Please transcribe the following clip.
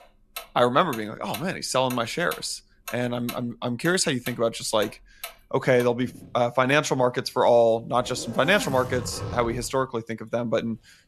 I remember being like, "Oh man, he's selling my shares," and I'm I'm I'm curious how you think about just like. Okay, there'll be uh, financial markets for all, not just in financial markets how we historically think of them, but in